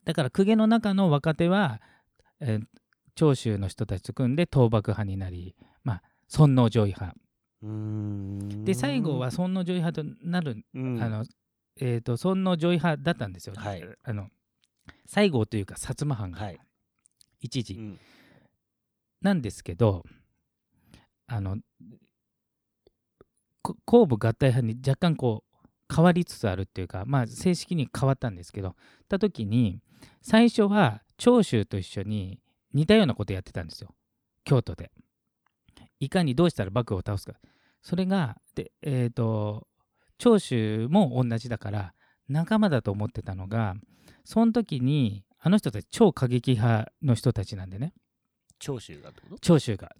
だから公家の中の若手は、えー、長州の人たちと組んで倒幕派になり、まあ、尊皇攘夷派で西郷は尊皇攘夷派となる、うんあのえー、と尊皇攘夷派だったんですよね、はい、あの西郷というか薩摩藩が、はい、一時。うんなんですけど、あの、後部合体派に若干こう、変わりつつあるっていうか、まあ、正式に変わったんですけど、た時に、最初は長州と一緒に似たようなことやってたんですよ、京都で。いかにどうしたら幕を倒すか。それが、でえっ、ー、と、長州も同じだから、仲間だと思ってたのが、その時に、あの人たち、超過激派の人たちなんでね。長州,長州が。が